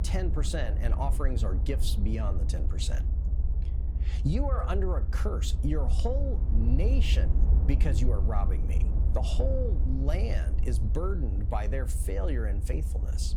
10% and offerings are gifts beyond the 10%. You are under a curse, your whole nation, because you are robbing me. The whole land is burdened by their failure and faithfulness.